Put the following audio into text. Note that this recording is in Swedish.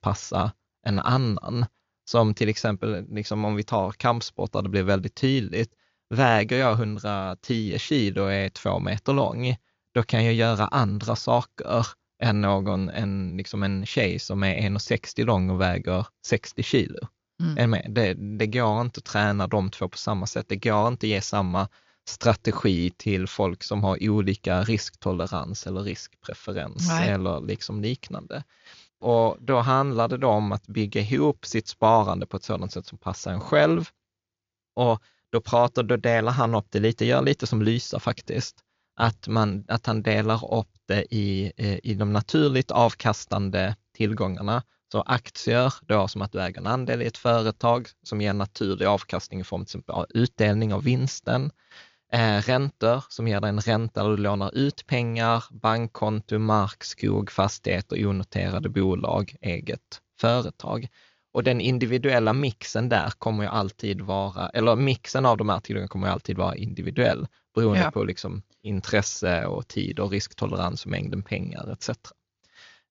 passa en annan. Som till exempel, liksom om vi tar kampsport, det blir väldigt tydligt, Väger jag 110 kilo och är två meter lång, då kan jag göra andra saker än någon, en, liksom en tjej som är 1,60 lång och väger 60 kilo. Mm. Det, det går inte att träna de två på samma sätt. Det går inte att ge samma strategi till folk som har olika risktolerans eller riskpreferens Nej. eller liksom liknande. Och Då handlar det då om att bygga ihop sitt sparande på ett sådant sätt som passar en själv. Och då pratar, då delar han upp det lite, Jag gör lite som Lysa faktiskt. Att, man, att han delar upp det i, i de naturligt avkastande tillgångarna. Så aktier, då som att du äger en andel i ett företag som ger naturlig avkastning i form av utdelning av vinsten. Eh, räntor, som ger dig en ränta där du lånar ut pengar. Bankkonto, mark, skog, fastigheter, onoterade bolag, eget företag. Och den individuella mixen där kommer ju alltid vara, eller mixen av de här tillgångarna kommer ju alltid vara individuell beroende ja. på liksom intresse och tid och risktolerans och mängden pengar etc.